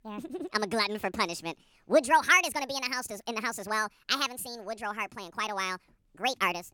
Yeah. I'm a glutton for punishment. Woodrow Hart is going to be in the house to in the house as well. I haven't seen Woodrow Hart playing quite a while. Great artist.